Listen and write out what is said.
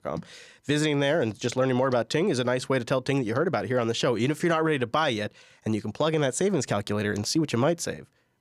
Visiting there and just learning more about Ting is a nice way to tell Ting that you heard about it here on the show, even if you're not ready to buy yet. And you can plug in that savings calculator and see what you might save